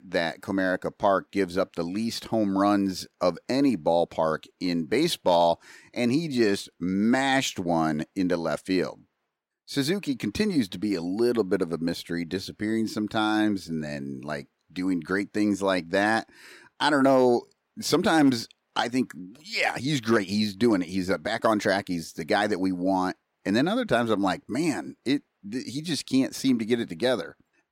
that Comerica Park gives up the least home runs of any ballpark in baseball, and he just mashed one into left field. Suzuki continues to be a little bit of a mystery, disappearing sometimes and then like doing great things like that. I don't know. Sometimes I think, yeah, he's great. He's doing it. He's uh, back on track. He's the guy that we want. And then other times I'm like, man, it. He just can't seem to get it together.